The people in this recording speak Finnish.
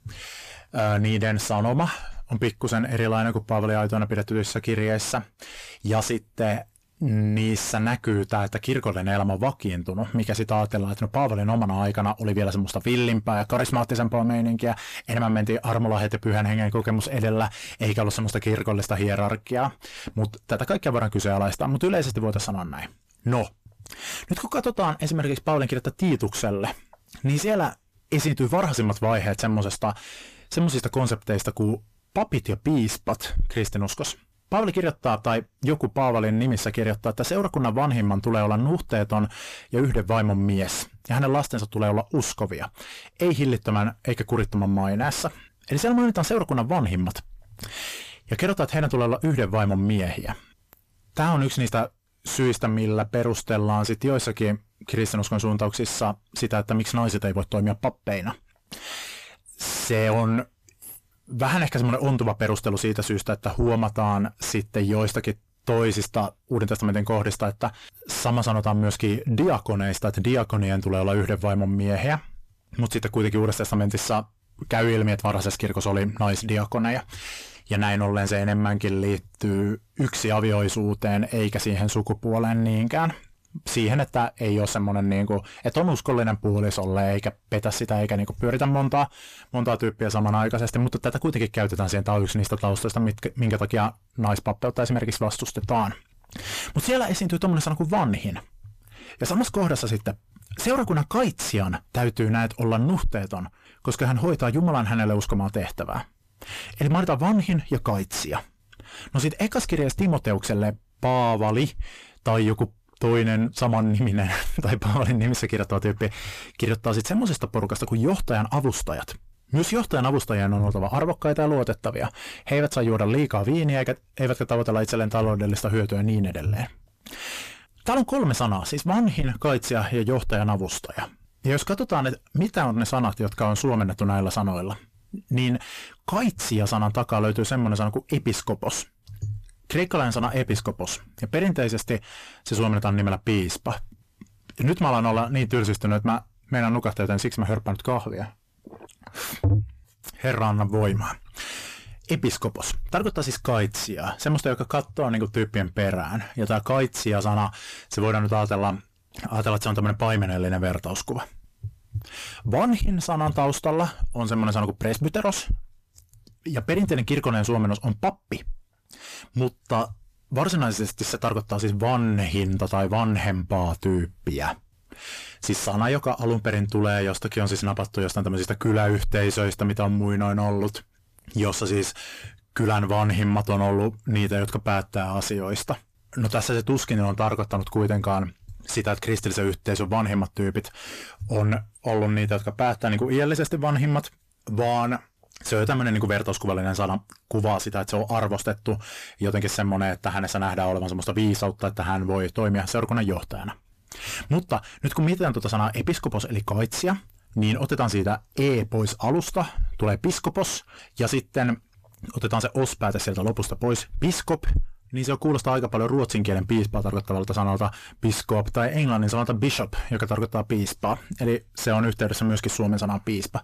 niiden sanoma on pikkusen erilainen kuin Paavali Aitoina pidettyissä kirjeissä. Ja sitten niissä näkyy tämä, että kirkollinen elämä on vakiintunut, mikä sitten ajatellaan, että no Paavalin omana aikana oli vielä semmoista villimpää ja karismaattisempaa meininkiä. Enemmän mentiin armola ja pyhän hengen kokemus edellä, eikä ollut semmoista kirkollista hierarkiaa. Mutta tätä kaikkea voidaan kyseenalaistaa, mutta yleisesti voitaisiin sanoa näin. No, nyt kun katsotaan esimerkiksi Paavalin kirjatta Tiitukselle, niin siellä esiintyy varhaisimmat vaiheet semmoisesta semmoisista konsepteista kuin papit ja piispat, kristinuskos. Paavali kirjoittaa, tai joku Paavalin nimissä kirjoittaa, että seurakunnan vanhimman tulee olla nuhteeton ja yhden vaimon mies, ja hänen lastensa tulee olla uskovia, ei hillittömän eikä kurittoman maineessa. Eli siellä mainitaan seurakunnan vanhimmat, ja kerrotaan, että heidän tulee olla yhden vaimon miehiä. Tämä on yksi niistä syistä, millä perustellaan sit joissakin kristinuskon suuntauksissa sitä, että miksi naiset ei voi toimia pappeina se on vähän ehkä semmoinen ontuva perustelu siitä syystä, että huomataan sitten joistakin toisista uuden testamentin kohdista, että sama sanotaan myöskin diakoneista, että diakonien tulee olla yhden vaimon mieheä, mutta sitten kuitenkin uudessa testamentissa käy ilmi, että varhaisessa kirkossa oli naisdiakoneja. Ja näin ollen se enemmänkin liittyy yksi avioisuuteen, eikä siihen sukupuoleen niinkään. Siihen, että ei ole semmoinen, niin että on uskollinen puolisolle eikä petä sitä, eikä niin kuin pyöritä montaa, montaa tyyppiä samanaikaisesti, mutta tätä kuitenkin käytetään. Siihen, tämä on yksi niistä taustoista, mitkä, minkä takia naispappeutta esimerkiksi vastustetaan. Mutta siellä esiintyy semmoinen sana kuin vanhin. Ja samassa kohdassa sitten seurakunnan kaitsijan täytyy näet olla nuhteeton, koska hän hoitaa Jumalan hänelle uskomaa tehtävää. Eli mainitaan vanhin ja kaitsija. No sitten ekaskirjas Timoteukselle Paavali tai joku toinen saman niminen, tai Paavalin nimissä kirjoittava tyyppi kirjoittaa sitten semmoisesta porukasta kuin johtajan avustajat. Myös johtajan avustajien on oltava arvokkaita ja luotettavia. He eivät saa juoda liikaa viiniä eikä, eivätkä tavoitella itselleen taloudellista hyötyä ja niin edelleen. Täällä on kolme sanaa, siis vanhin, kaitsija ja johtajan avustaja. Ja jos katsotaan, mitä on ne sanat, jotka on suomennettu näillä sanoilla, niin kaitsija-sanan takaa löytyy semmoinen sana kuin episkopos kreikkalainen sana episkopos, ja perinteisesti se suomennetaan nimellä piispa. Ja nyt mä alan olla niin tylsistynyt, että mä meinaan nukahtaa, joten siksi mä hörpään nyt kahvia. Herra, anna voimaa. Episkopos. Tarkoittaa siis kaitsia, semmoista, joka katsoo niinku tyyppien perään. Ja tämä kaitsija-sana, se voidaan nyt ajatella, ajatella että se on tämmöinen paimeneellinen vertauskuva. Vanhin sanan taustalla on semmoinen sana kuin presbyteros. Ja perinteinen kirkollinen suomennos on pappi, mutta varsinaisesti se tarkoittaa siis vanhinta tai vanhempaa tyyppiä. Siis sana, joka alun perin tulee jostakin, on siis napattu jostain tämmöisistä kyläyhteisöistä, mitä on muinoin ollut, jossa siis kylän vanhimmat on ollut niitä, jotka päättää asioista. No tässä se tuskin on tarkoittanut kuitenkaan sitä, että kristillisen yhteisön vanhimmat tyypit on ollut niitä, jotka päättää niin kuin iällisesti vanhimmat, vaan se on jo tämmöinen niin kuin vertauskuvallinen sana, kuvaa sitä, että se on arvostettu jotenkin semmoinen, että hänessä nähdään olevan semmoista viisautta, että hän voi toimia seurakunnan johtajana. Mutta nyt kun mietitään tuota sanaa episkopos, eli kaitsia, niin otetaan siitä e pois alusta, tulee biskopos, ja sitten otetaan se os sieltä lopusta pois, biskop, niin se kuulostaa aika paljon ruotsinkielen piispaa tarkoittavalta sanalta biskop, tai englannin sanalta bishop, joka tarkoittaa piispaa, eli se on yhteydessä myöskin Suomen sanan piispa